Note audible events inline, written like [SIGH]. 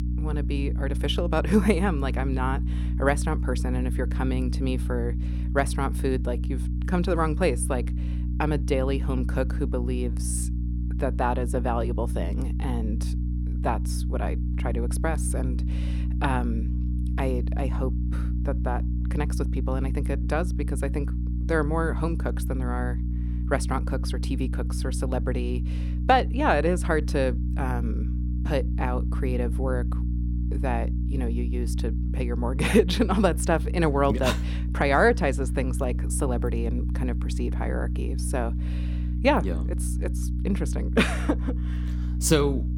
want to be artificial about who i am like i'm not a restaurant person and if you're coming to me for restaurant food like you've come to the wrong place like i'm a daily home cook who believes that that is a valuable thing, and that's what I try to express, and um, I I hope that that connects with people, and I think it does because I think there are more home cooks than there are restaurant cooks or TV cooks or celebrity. But yeah, it is hard to um, put out creative work that you know you use to pay your mortgage [LAUGHS] and all that stuff in a world yeah. that prioritizes things like celebrity and kind of perceived hierarchy. So. Yeah, yeah, it's it's interesting. [LAUGHS] so,